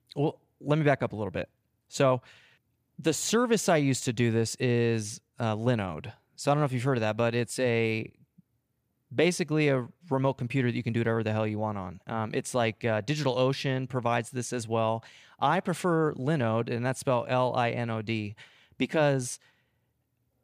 well, let me back up a little bit. So, the service I used to do this is uh, Linode. So I don't know if you've heard of that, but it's a Basically, a remote computer that you can do whatever the hell you want on. Um, it's like uh, DigitalOcean provides this as well. I prefer Linode, and that's spelled L-I-N-O-D, because